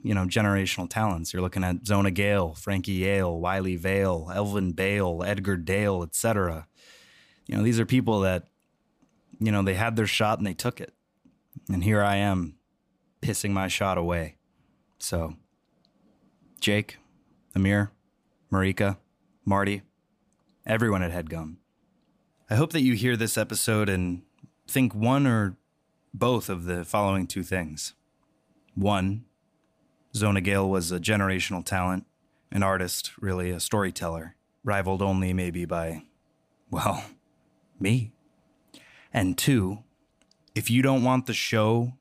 you know, generational talents. You're looking at Zona Gale, Frankie Yale, Wiley Vale, Elvin Bale, Edgar Dale, etc. You know, these are people that, you know, they had their shot and they took it. And here I am, pissing my shot away. So Jake, Amir, Marika, Marty, everyone at headgum. I hope that you hear this episode and think one or both of the following two things. One, Zona Gale was a generational talent, an artist, really a storyteller, rivaled only maybe by, well, me. And two, if you don't want the show